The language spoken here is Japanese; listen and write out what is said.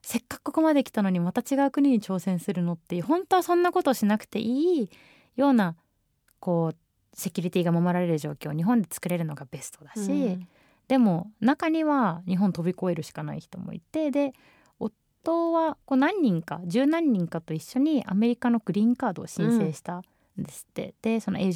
せっかくここまで来たのにまた違う国に挑戦するのって本当はそんなことしなくていいようなこうセキュリティが守られる状況を日本で作れるのがベストだし、うん、でも中には日本飛び越えるしかない人もいてで夫はこう何人か十何人かと一緒にアメリカのグリーンカードを申請したんですって、うん、でその永